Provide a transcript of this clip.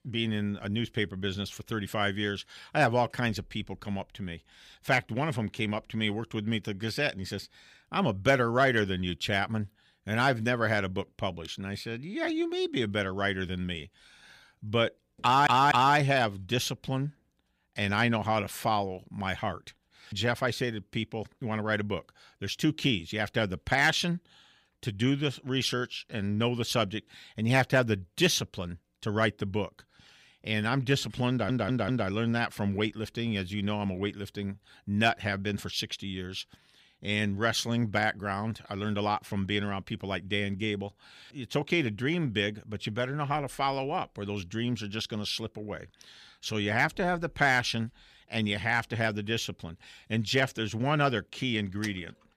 being in a newspaper business for 35 years, I have all kinds of people come up to me. In fact, one of them came up to me, worked with me at the Gazette, and he says, I'm a better writer than you, Chapman, and I've never had a book published. And I said, Yeah, you may be a better writer than me, but I have discipline and I know how to follow my heart. Jeff, I say to people who want to write a book, there's two keys you have to have the passion. To do the research and know the subject, and you have to have the discipline to write the book. And I'm disciplined. I learned that from weightlifting. As you know, I'm a weightlifting nut, have been for 60 years. And wrestling background, I learned a lot from being around people like Dan Gable. It's okay to dream big, but you better know how to follow up, or those dreams are just gonna slip away. So you have to have the passion and you have to have the discipline. And Jeff, there's one other key ingredient